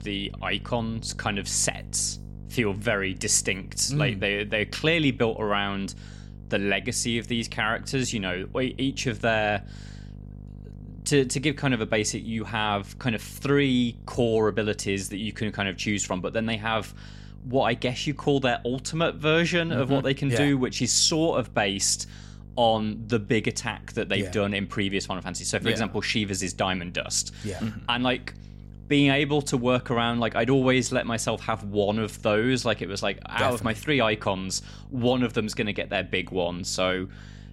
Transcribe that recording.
the icons kind of sets feel very distinct. Mm. Like they they're clearly built around the legacy of these characters. You know, each of their to to give kind of a basic, you have kind of three core abilities that you can kind of choose from, but then they have. What I guess you call their ultimate version mm-hmm. of what they can yeah. do, which is sort of based on the big attack that they've yeah. done in previous Final Fantasy. So, for yeah. example, Shiva's is Diamond Dust, yeah. mm-hmm. and like being able to work around. Like, I'd always let myself have one of those. Like, it was like Definitely. out of my three icons, one of them's going to get their big one. So